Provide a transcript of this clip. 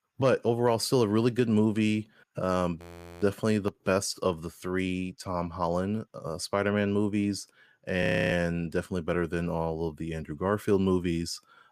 but overall, still a really good movie. Um, definitely the best of the three Tom Holland uh, Spider Man movies, and definitely better than all of the Andrew Garfield movies.